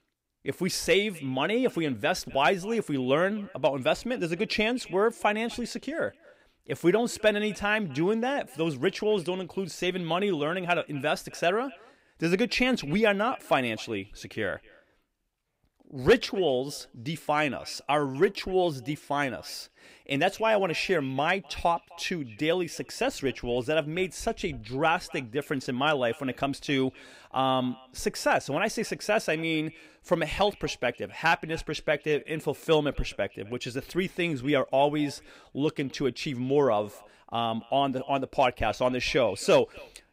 if we save money if we invest wisely if we learn about investment there's a good chance we're financially secure if we don't spend any time doing that if those rituals don't include saving money learning how to invest etc there's a good chance we are not financially secure. Rituals define us. Our rituals define us. And that's why I want to share my top two daily success rituals that have made such a drastic difference in my life when it comes to um, success. And when I say success, I mean from a health perspective, happiness perspective, and fulfillment perspective, which is the three things we are always looking to achieve more of um, on, the, on the podcast, on the show. So